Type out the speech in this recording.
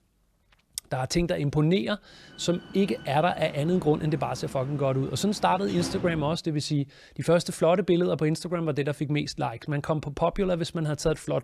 Der er ting, der imponerer, som ikke er der af andet grund, end det bare ser fucking godt ud. Og sådan startede Instagram også. Det vil sige, de første flotte billeder på Instagram var det, der fik mest likes. Man kom på popular, hvis man havde taget et flot